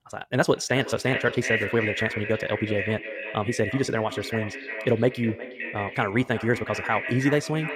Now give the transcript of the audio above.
I was like, and that's what Stan. So Stan at church, he said that if we ever get a chance, we need to go to LPGA event. Um, he said if you just sit there and watch their swings, it'll make you uh, kind of rethink yours because of how easy they swing,